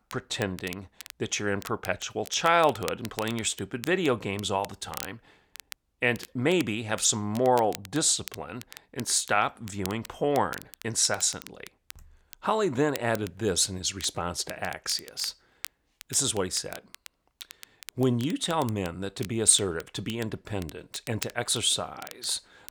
pretending that you're in perpetual childhood and playing your stupid video games all the time and maybe have some moral discipline and stop viewing porn incessantly holly then added this in his response to axius this is what he said when you tell men that to be assertive to be independent and to exercise